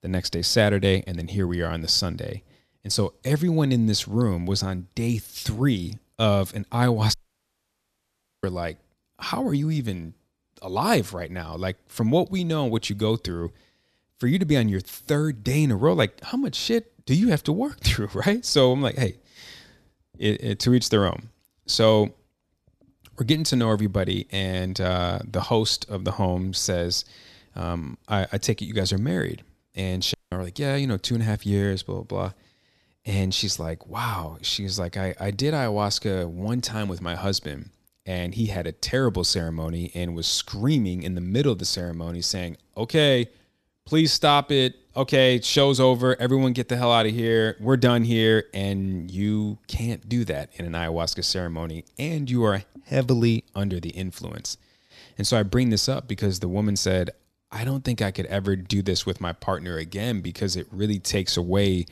the next day Saturday, and then here we are on the Sunday and so everyone in this room was on day three. Of an ayahuasca were like, How are you even alive right now? Like, from what we know, what you go through, for you to be on your third day in a row, like, how much shit do you have to work through? Right. So I'm like, Hey, it, it, to reach their own. So we're getting to know everybody. And uh, the host of the home says, um, I, I take it you guys are married. And Shay I are like, Yeah, you know, two and a half years, blah, blah. blah. And she's like, wow. She's like, I, I did ayahuasca one time with my husband, and he had a terrible ceremony and was screaming in the middle of the ceremony saying, Okay, please stop it. Okay, show's over. Everyone get the hell out of here. We're done here. And you can't do that in an ayahuasca ceremony, and you are heavily under the influence. And so I bring this up because the woman said, I don't think I could ever do this with my partner again because it really takes away